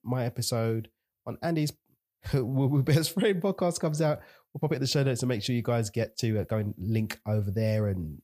my episode on Andy's Best Friend podcast comes out. We'll pop it in the show notes and make sure you guys get to uh, go and link over there and